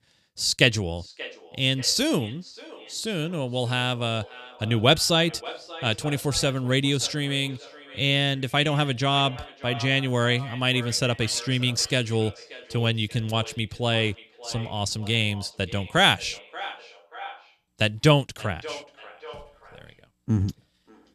schedule. And soon, soon, we'll have a, a new website, 24 uh, 7 radio streaming and if i don't have a job by january i might even set up a streaming schedule to when you can watch me play some awesome games that don't crash that don't crash so there we go mm-hmm.